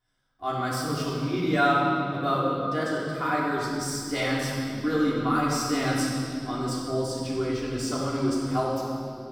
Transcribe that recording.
on my social media about desert tiger's stance really my stance on this whole situation is someone who has helped